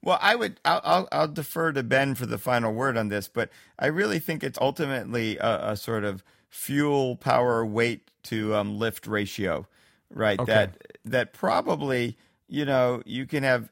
Well, I would. I'll, I'll, I'll defer to Ben for the final word on this, but I really think it's ultimately a, a sort of fuel power weight to um, lift ratio, right? Okay. That that probably you know you can have